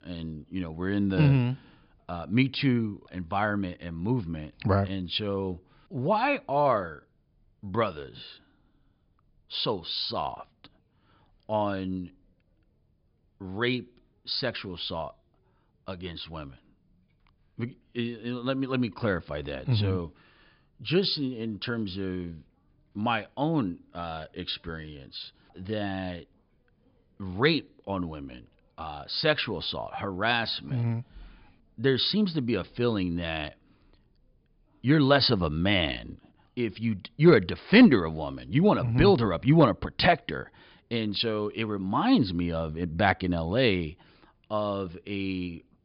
And, you know, we're in the mm-hmm. Uh, me Too environment and movement, right. and so why are brothers so soft on rape, sexual assault against women? Let me let me clarify that. Mm-hmm. So, just in terms of my own uh, experience, that rape on women, uh, sexual assault, harassment. Mm-hmm. There seems to be a feeling that you're less of a man if you, you're a defender of woman, you want to mm-hmm. build her up, you want to protect her. And so it reminds me of it back in LA of a